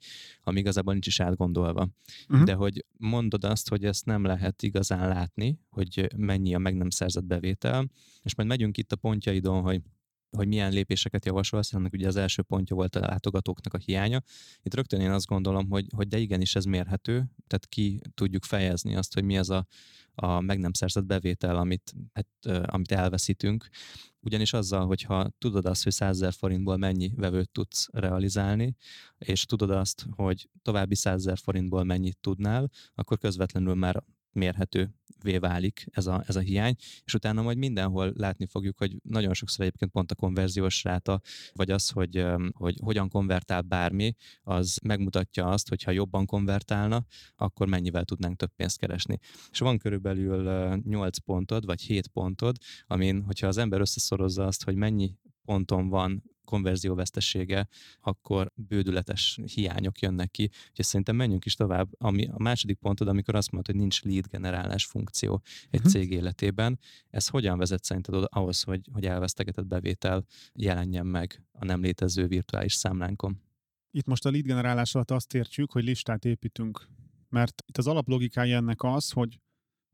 ami, igazából nincs is átgondolva. Uh-huh. De hogy mondod azt, hogy ezt nem lehet igazán látni, hogy mennyi a meg nem szerzett bevétel, és majd megyünk itt a pont pontjaidon, hogy, hogy milyen lépéseket javasolsz, ennek ugye az első pontja volt a látogatóknak a hiánya. Itt rögtön én azt gondolom, hogy, hogy de igenis ez mérhető, tehát ki tudjuk fejezni azt, hogy mi az a, a meg nem szerzett bevétel, amit, hát, uh, amit elveszítünk. Ugyanis azzal, hogyha tudod azt, hogy 100 forintból mennyi vevőt tudsz realizálni, és tudod azt, hogy további 100 forintból mennyit tudnál, akkor közvetlenül már mérhetővé válik ez a, ez a hiány, és utána majd mindenhol látni fogjuk, hogy nagyon sokszor egyébként pont a konverziós ráta, vagy az, hogy, hogy hogyan konvertál bármi, az megmutatja azt, hogyha jobban konvertálna, akkor mennyivel tudnánk több pénzt keresni. És van körülbelül 8 pontod, vagy 7 pontod, amin, hogyha az ember összeszorozza azt, hogy mennyi ponton van konverzióvesztessége, akkor bődületes hiányok jönnek ki. Úgyhogy szerintem menjünk is tovább. Ami a második pontod, amikor azt mondtad, hogy nincs lead generálás funkció egy uh-huh. cég életében, ez hogyan vezet szerinted ahhoz, hogy, hogy elvesztegetett bevétel jelenjen meg a nem létező virtuális számlánkon? Itt most a lead generálás alatt azt értjük, hogy listát építünk, mert itt az alaplogikája ennek az,